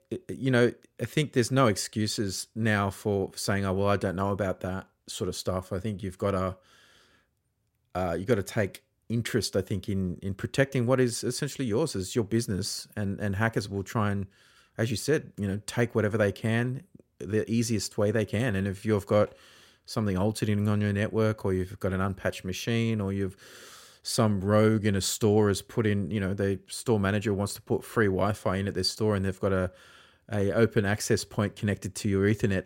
you know i think there's no excuses now for saying oh well i don't know about that sort of stuff i think you've got a uh you've got to take interest i think in in protecting what is essentially yours is your business and and hackers will try and as you said you know take whatever they can the easiest way they can and if you've got something altered in on your network or you've got an unpatched machine or you've some rogue in a store has put in you know the store manager wants to put free wi-fi in at their store and they've got a a open access point connected to your ethernet